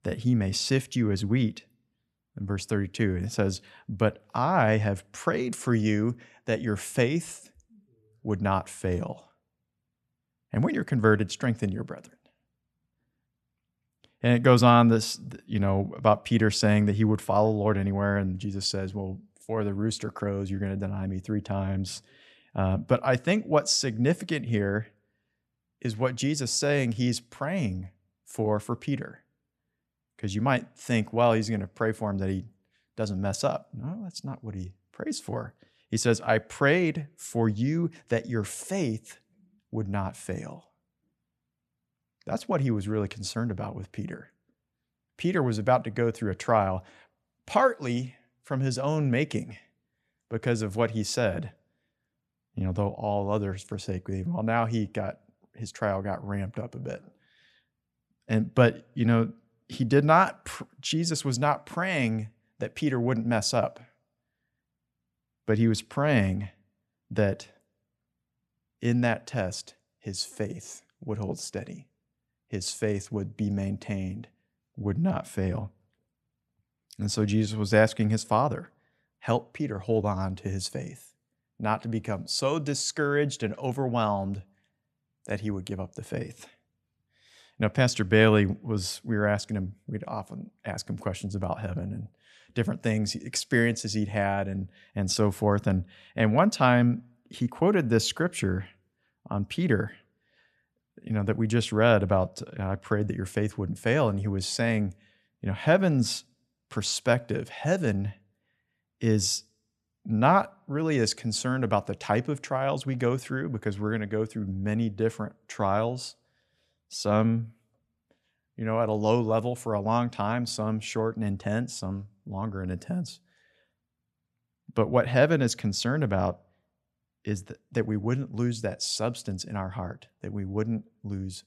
that he may sift you as wheat. In verse 32 it says but i have prayed for you that your faith would not fail and when you're converted strengthen your brethren and it goes on this you know about peter saying that he would follow the lord anywhere and jesus says well for the rooster crows you're going to deny me three times uh, but i think what's significant here is what jesus is saying he's praying for for peter because you might think, well, he's going to pray for him that he doesn't mess up. No, that's not what he prays for. He says, I prayed for you that your faith would not fail. That's what he was really concerned about with Peter. Peter was about to go through a trial, partly from his own making, because of what he said. You know, though all others forsake him. Well, now he got his trial got ramped up a bit. And but you know. He did not Jesus was not praying that Peter wouldn't mess up but he was praying that in that test his faith would hold steady his faith would be maintained would not fail and so Jesus was asking his father help Peter hold on to his faith not to become so discouraged and overwhelmed that he would give up the faith you now, Pastor Bailey was. We were asking him. We'd often ask him questions about heaven and different things, experiences he'd had, and and so forth. And and one time he quoted this scripture on Peter, you know, that we just read about. Uh, I prayed that your faith wouldn't fail, and he was saying, you know, heaven's perspective. Heaven is not really as concerned about the type of trials we go through because we're going to go through many different trials. Some, you know, at a low level for a long time, some short and intense, some longer and intense. But what heaven is concerned about is that, that we wouldn't lose that substance in our heart, that we wouldn't lose